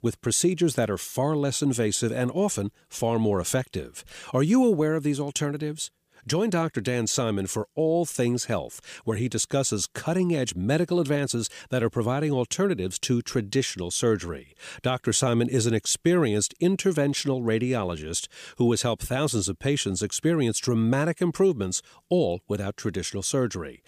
with procedures that are far less invasive and often far more effective. Are you aware of these alternatives? Join Dr. Dan Simon for All Things Health, where he discusses cutting edge medical advances that are providing alternatives to traditional surgery. Dr. Simon is an experienced interventional radiologist who has helped thousands of patients experience dramatic improvements all without traditional surgery.